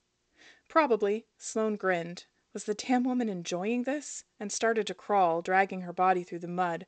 Probably, Sloane grinned. Was the tam woman enjoying this? And started to crawl, dragging her body through the mud